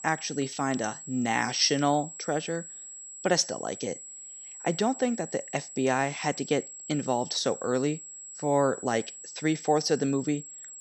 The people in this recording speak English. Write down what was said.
actually find a national treasure, but I still like it i don't think that the fbi had to get involved so early for like three fourths of the movie